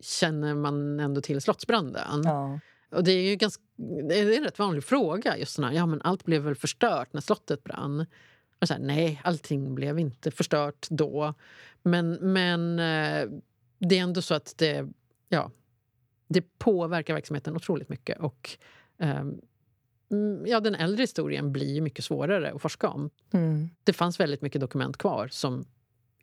känner man ändå till slottsbranden. Ja. Och det är, ju ganska, det är en rätt vanlig fråga. just här. Ja, men Allt blev väl förstört när slottet brann? Så här, nej, allting blev inte förstört då. Men, men det är ändå så att det, ja, det påverkar verksamheten otroligt mycket. Och, ja, den äldre historien blir mycket svårare att forska om. Mm. Det fanns väldigt mycket dokument kvar som